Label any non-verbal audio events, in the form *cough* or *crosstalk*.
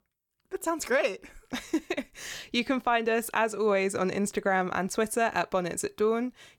That sounds great. *laughs* you can find us as always on Instagram and Twitter at Bonnets at Dawn.